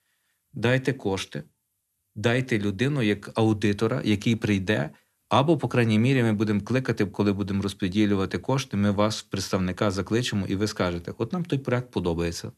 дайте кошти, дайте людину як аудитора, який прийде, або, по крайній мірі, ми будемо кликати, коли будемо розподілювати кошти, ми вас, представника, закличемо, і ви скажете, от нам той проєкт подобається.